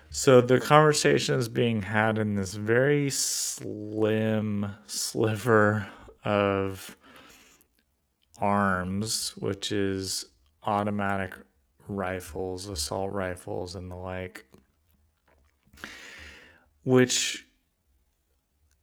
So the conversation is being had in this very slim sliver of arms, which is automatic rifles, assault rifles, and the like, which